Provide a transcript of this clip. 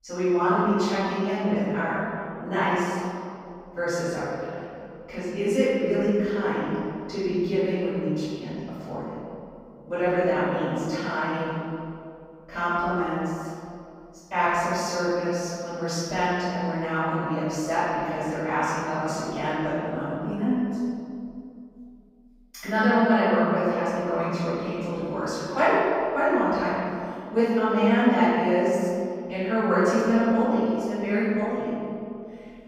So we want to be checking in with our nice versus our kind. Because is it really kind to be giving when we can't afford it? Whatever that means time, compliments, acts of service, when we're spent and we're now going to be upset because they're asking of us again, but we want to be nice. Another woman I work with has been going through a painful divorce for quite a quite a long time with a man that is in her words he's been a bully he's been very bullying